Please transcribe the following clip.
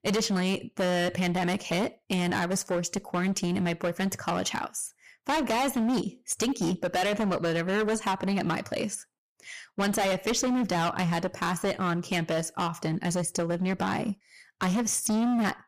Additionally, the pandemic hit and I was forced to quarantine in my boyfriend's college house. Five guys and me. Stinky, but better than whatever was happening at my place. Once I officially moved out, I had to pass it on campus often as I still live nearby. I have seen that